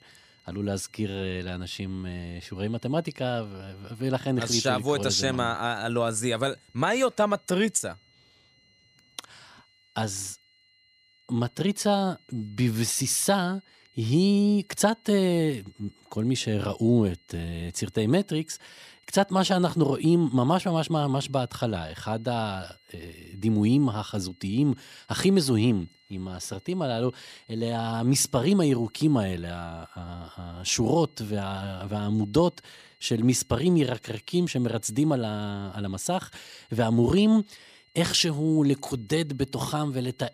עלול להזכיר לאנשים שיעורי מתמטיקה, ולכן החליטו לקרוא לזה. אז שאהבו את השם הלועזי, אבל מהי אותה מטריצה? אז מטריצה בבסיסה... היא קצת, כל מי שראו את סרטי מטריקס, קצת מה שאנחנו רואים ממש ממש ממש בהתחלה, אחד הדימויים החזותיים הכי מזוהים עם הסרטים הללו, אלה המספרים הירוקים האלה, השורות והעמודות של מספרים ירקרקים שמרצדים על המסך, ואמורים איכשהו לקודד בתוכם